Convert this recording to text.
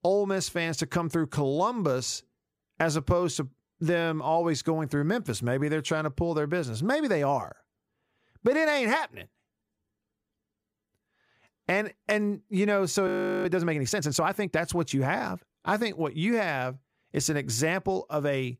Ole Miss fans to come through Columbus as opposed to them always going through Memphis. Maybe they're trying to pull their business. Maybe they are. But it ain't happening. And and you know, so it doesn't make any sense. And so I think that's what you have. I think what you have is an example of a,